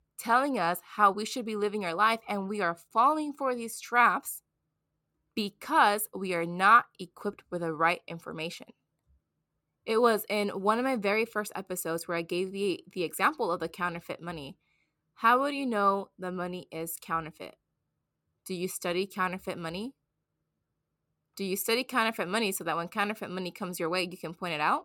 telling us how we should be living our life. And we are falling for these traps because we are not equipped with the right information. It was in one of my very first episodes where I gave the, the example of the counterfeit money. How would you know the money is counterfeit? Do you study counterfeit money? Do you study counterfeit money so that when counterfeit money comes your way, you can point it out?